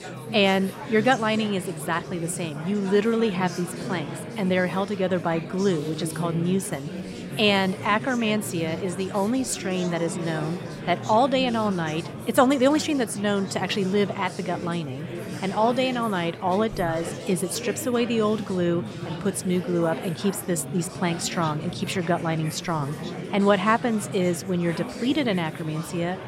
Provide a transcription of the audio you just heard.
and your gut lining is exactly the same. You literally have these planks and they are held together by glue, which is called mucin and acromancia is the only strain that is known that all day and all night it's only the only strain that's known to actually live at the gut lining and all day and all night all it does is it strips away the old glue and puts new glue up and keeps this, these planks strong and keeps your gut lining strong and what happens is when you're depleted in acromancia